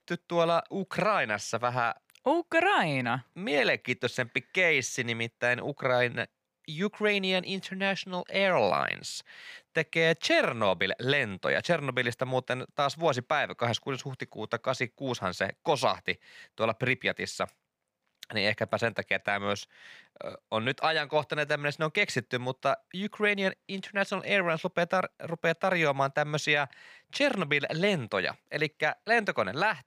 tuolla Ukrainassa vähän... Ukraina. Mielenkiintoisempi keissi, nimittäin Ukraina, Ukrainian International Airlines tekee Tchernobyl-lentoja. Tchernobylista muuten taas vuosipäivä, 26. huhtikuuta 1986han se kosahti tuolla Pripyatissa. Niin ehkäpä sen takia tämä myös on nyt ajankohtainen tämmöinen, ne on keksitty, mutta Ukrainian International Airlines rupeaa, tar- rupeaa tarjoamaan tämmöisiä chernobyl lentoja Eli lentokone